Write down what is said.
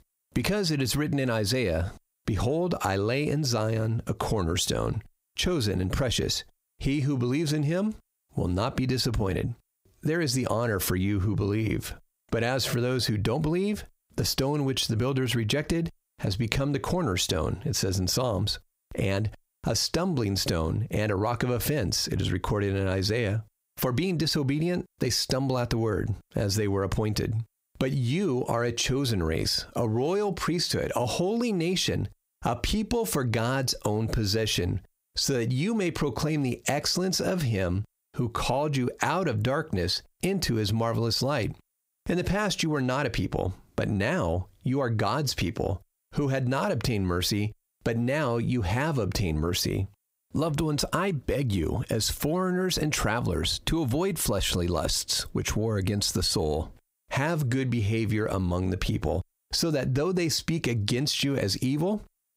Because it is written in Isaiah, Behold, I lay in Zion a cornerstone, chosen and precious. He who believes in him will not be disappointed. There is the honor for you who believe. But as for those who don't believe, the stone which the builders rejected has become the cornerstone, it says in Psalms, and a stumbling stone and a rock of offense, it is recorded in Isaiah. For being disobedient, they stumble at the word, as they were appointed. But you are a chosen race, a royal priesthood, a holy nation, a people for God's own possession, so that you may proclaim the excellence of Him who called you out of darkness into His marvelous light. In the past you were not a people, but now you are God's people, who had not obtained mercy, but now you have obtained mercy. Loved ones, I beg you, as foreigners and travelers, to avoid fleshly lusts, which war against the soul. Have good behavior among the people, so that though they speak against you as evil,